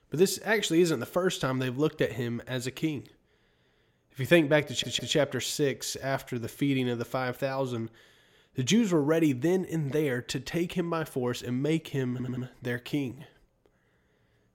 but this actually isn't the first time they've looked at him as a king. If you think back to chapter 6, after the feeding of the 5,000, the Jews were ready then and there to take him by force and make him their king.